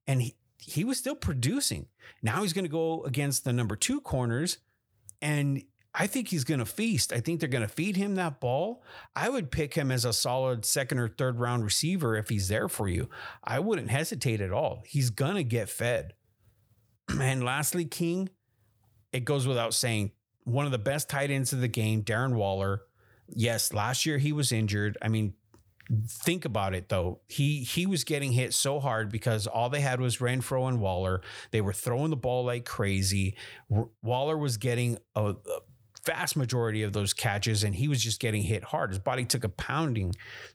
and he, he was still producing. Now he's going to go against the number two corners, and I think he's going to feast. I think they're going to feed him that ball. I would pick him as a solid second or third round receiver if he's there for you. I wouldn't hesitate at all. He's going to get fed. and lastly, King, it goes without saying. One of the best tight ends of the game, Darren Waller. Yes, last year he was injured. I mean, think about it though. He he was getting hit so hard because all they had was Renfro and Waller. They were throwing the ball like crazy. Waller was getting a. a vast majority of those catches and he was just getting hit hard. His body took a pounding.